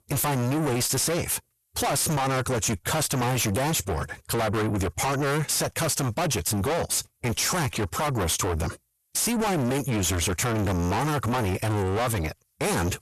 and find new ways to save. Plus, Monarch lets you customize your dashboard, collaborate with your partner, set custom budgets and goals, and track your progress toward them see why mint users are turning to monarch money and loving it and